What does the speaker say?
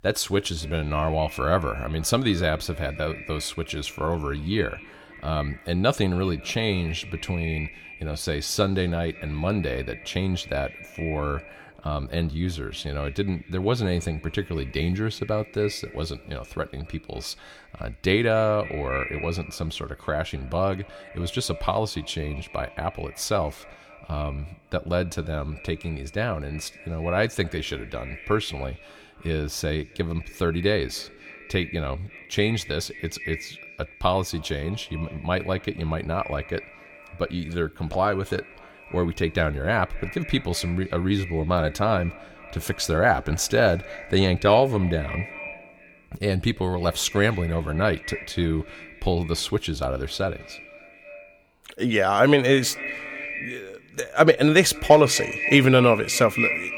That switch has been in Narwhal forever. I mean, some of these apps have had th- those switches for over a year. Um, and nothing really changed between, you know, say Sunday night and Monday that changed that for um, end users. You know, it didn't, there wasn't anything particularly dangerous about this. It wasn't, you know, threatening people's uh, data or it wasn't some sort of crashing bug. It was just a policy change by Apple itself um, that led to them taking these down. And, you know, what I think they should have done personally is say give them 30 days. Take you know, change this. It's it's a policy change. You might like it, you might not like it, but you either comply with it, or we take down your app. But give people some a reasonable amount of time to fix their app. Instead, they yanked all of them down, and people were left scrambling overnight to, to pull the switches out of their settings. Yeah, I mean, it's I mean, and this policy even and of itself